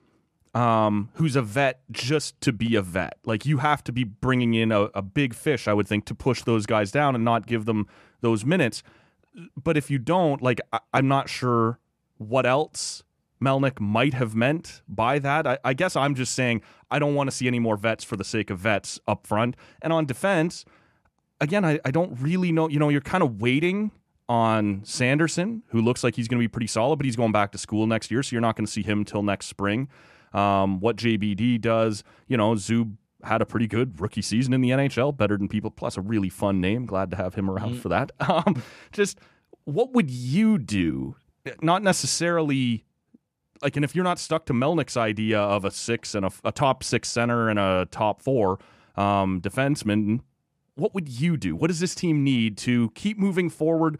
um, who's a vet just to be a vet. Like you have to be bringing in a, a big fish, I would think, to push those guys down and not give them those minutes. But if you don't, like, I'm not sure what else Melnick might have meant by that. I guess I'm just saying I don't want to see any more vets for the sake of vets up front. And on defense, again, I don't really know. You know, you're kind of waiting on Sanderson, who looks like he's going to be pretty solid, but he's going back to school next year. So you're not going to see him till next spring. Um, what JBD does, you know, Zub... Had a pretty good rookie season in the NHL, better than people, plus a really fun name. Glad to have him around mm. for that. Um, just what would you do? Not necessarily like, and if you're not stuck to Melnick's idea of a six and a, a top six center and a top four um, defenseman, what would you do? What does this team need to keep moving forward,